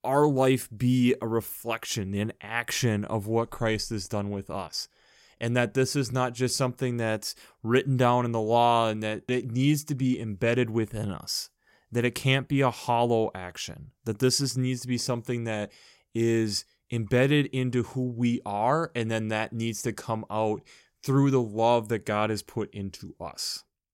our life be a reflection, an action of what Christ has done with us. And that this is not just something that's written down in the law and that it needs to be embedded within us that it can't be a hollow action that this is, needs to be something that is embedded into who we are and then that needs to come out through the love that god has put into us